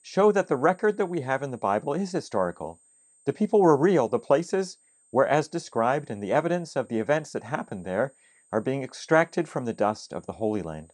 Show that the record that we have in the Bible is historical. The people were real, the places were as described, and the evidence of the events that happened there are being extracted from the dust of the Holy Land.